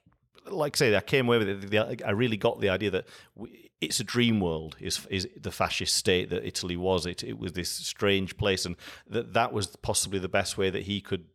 like i say i came away with it the, the, i really got the idea that we, it's a dream world is is the fascist state that italy was it it was this strange place and th- that was possibly the best way that he could